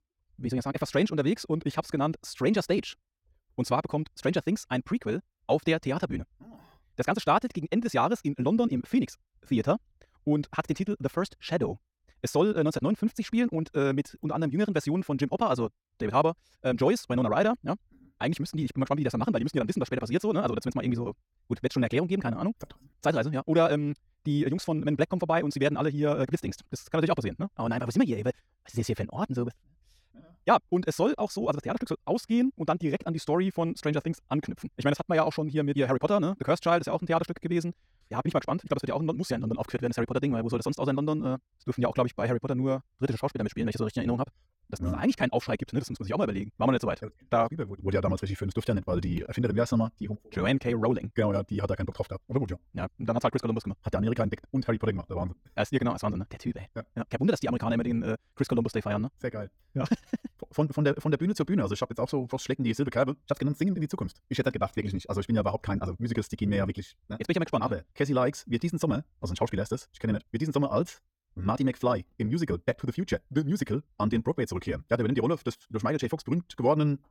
wie soll ich das sagen? Etwas Strange unterwegs und ich habe es genannt Stranger Stage. Und zwar bekommt Stranger Things ein Prequel auf der Theaterbühne. Das Ganze startet gegen Ende des Jahres in London im Phoenix Theater und hat den Titel The First Shadow. Es soll 1959 spielen und mit unter anderem jüngeren Versionen von Jim Opper, also David Harbour, Joyce bei Nona Ryder, ja. Eigentlich müssten die, ich bin mal gespannt, wie die das dann machen, weil die müssten ja dann wissen, was später passiert so, ne? Also es mal irgendwie so, gut, wird es schon eine Erklärung geben, keine Ahnung. Zeitreise. Zeitreise, ja. Oder ähm, die Jungs von Men Black kommen vorbei und sie werden alle hier äh, geblitzdingst. Das kann natürlich auch passieren, ne? Oh nein, weil wo sind wir hier, ey? Weil, was ist denn hier für ein Ort und so? Ja und es soll auch so also das Theaterstück soll ausgehen und dann direkt an die Story von Stranger Things anknüpfen ich meine das hat man ja auch schon hier mit hier Harry Potter ne The cursed Child ist ja auch ein Theaterstück gewesen ja bin ich mal gespannt ich glaube das wird ja auch in London muss ja in London aufgeführt werden das Harry Potter Ding weil wo soll das sonst außer in London es dürfen ja auch glaube ich bei Harry Potter nur britische Schauspieler mitspielen wenn ich das so richtig in Erinnerung habe dass ja. es da eigentlich keinen Aufschrei gibt, ne, das muss man sich auch mal überlegen. War man nicht so weit. Ja, da die wurde. wurde ja damals richtig schön, das dürfte ja nicht, weil die Erfinderin, wie heißt sie nochmal? Joanne K. Rowling. Genau, ja, die hat da keinen Bock drauf gehabt. Aber gut, ja. Ja, dann hat halt Chris Columbus gemacht. Hat der Amerikaner entdeckt und Harry Potter gemacht, der Wahnsinn. Ja, genau, das Wahnsinn, ne? Der Typ, ey. Kein Wunder, dass die Amerikaner immer den Chris Columbus Day feiern, ne? Sehr geil. Ja. Von, von, der, von der Bühne zur Bühne. Also, ich habe jetzt auch so, fast schlägt in die Silbe Ich habe es genannt, singend in die Zukunft. Ich hätte es nicht gedacht, wirklich nicht. Also, ich bin ja überhaupt kein, also, musical sticking mehr, wirklich. Ne? Jetzt bin ich ja mal gespannt. Aber Cassie Likes wird diesen Sommer, also ein Schauspieler ist das, ich kenne ihn nicht, wird diesen Sommer als Marty McFly im Musical Back to the Future, The Musical, an den Broadway zurückkehren. Ja, der übernimmt die Rolle des durch Michael J. Fox berühmt gewordenen.